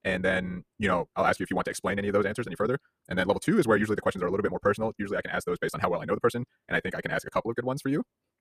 and then you know i'll ask you if you want to explain any of those answers any further and then level two is where usually the questions are a little bit more personal usually i can ask those based on how well i know the person and i think i can ask a couple of good ones for you